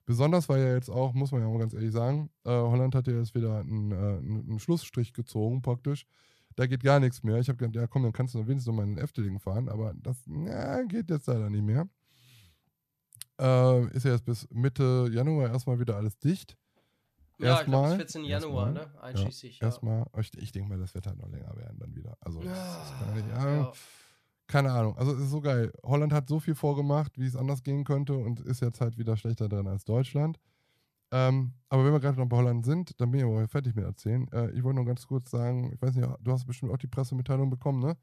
besonders war ja jetzt auch, muss man ja mal ganz ehrlich sagen, äh, Holland hat ja jetzt wieder einen, äh, einen Schlussstrich gezogen, praktisch. Da geht gar nichts mehr. Ich habe gedacht, ja komm, dann kannst du noch wenigstens nochmal in den Efteling fahren, aber das na, geht jetzt leider nicht mehr. Äh, ist ja jetzt bis Mitte Januar erstmal wieder alles dicht. Ja, erstmal, ich glaube 14. Januar, ne? Einschließlich, ja, Ich, ja. ich, ich denke mal, das wird halt noch länger werden dann wieder. Also, ja, das nicht ja. keine Ahnung. Also, es ist so geil. Holland hat so viel vorgemacht, wie es anders gehen könnte und ist jetzt halt wieder schlechter drin als Deutschland. Ähm, aber wenn wir gerade noch bei Holland sind, dann bin ich aber fertig mit erzählen äh, Ich wollte nur ganz kurz sagen, ich weiß nicht, du hast bestimmt auch die Pressemitteilung bekommen, ne?